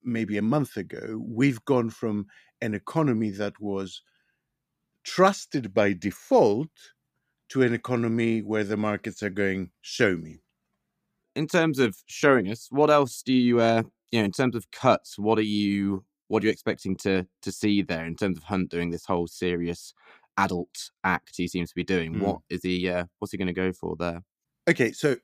maybe a month ago, we've gone from an economy that was trusted by default to an economy where the markets are going, Show me. In terms of showing us, what else do you? Uh... You know, in terms of cuts, what are you what are you expecting to, to see there? In terms of Hunt doing this whole serious adult act, he seems to be doing. Mm. What is he? Uh, what's he going to go for there? Okay, so